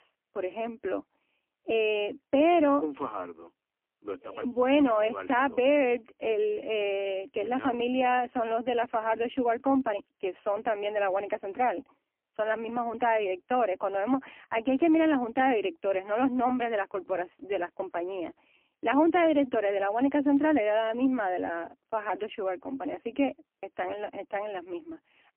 por ejemplo. Eh, pero, un Fajardo? Está bueno, está Baird, el, eh, que puñado, es la familia, ¿no? son los de la Fajardo Sugar Company, que son también de la Guanica central, son las mismas juntas de directores. Cuando vemos, aquí hay que mirar la junta de directores, no los nombres de las, de las compañías. La junta de directores de la Huánica Central era la misma de la Fajardo Sugar Company. Así que están en, la, están en las mismas.